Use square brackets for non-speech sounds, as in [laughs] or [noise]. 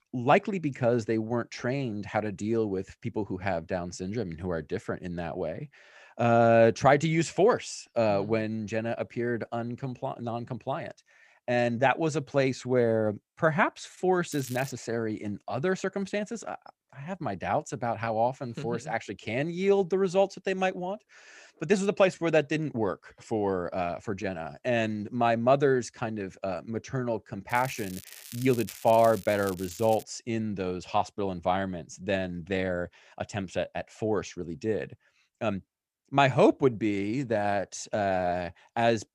likely because they weren't trained how to deal with people who have Down syndrome and who are different in that way, uh, tried to use force uh, when Jenna appeared uncompl- non compliant. And that was a place where perhaps force is necessary in other circumstances. I- I have my doubts about how often force [laughs] actually can yield the results that they might want, but this was a place where that didn't work for uh, for Jenna and my mother's kind of uh, maternal compassion yielded far better results in those hospital environments than their attempts at, at force really did. Um, my hope would be that uh, as